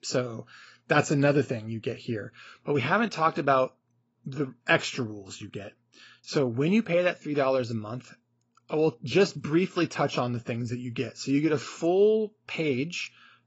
So that's another thing you get here. But we haven't talked about the extra rules you get. So when you pay that $3 a month, I will just briefly touch on the things that you get. So you get a full page